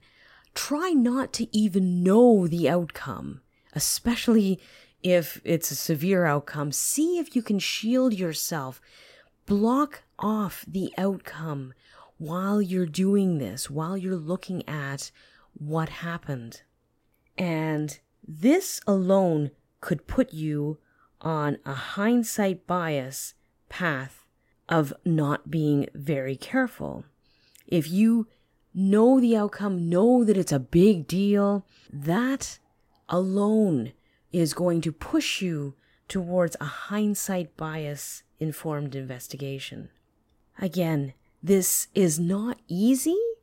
try not to even know the outcome, especially. If it's a severe outcome, see if you can shield yourself, block off the outcome while you're doing this, while you're looking at what happened. And this alone could put you on a hindsight bias path of not being very careful. If you know the outcome, know that it's a big deal, that alone is going to push you towards a hindsight bias informed investigation. Again, this is not easy,